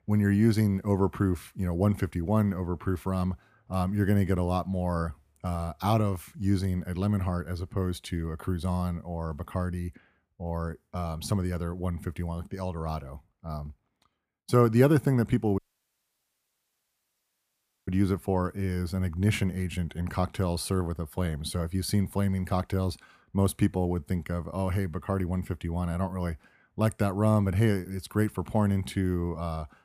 when you're using overproof, you know 151 overproof rum, um, you're going to get a lot more uh, out of using a lemon heart as opposed to a Cruzan or a Bacardi or um, some of the other 151, like the El Dorado. Um, so the other thing that people would use it for is an ignition agent in cocktails served with a flame. So if you've seen flaming cocktails, most people would think of, oh, hey, Bacardi 151. I don't really like that rum, but hey, it's great for pouring into. Uh,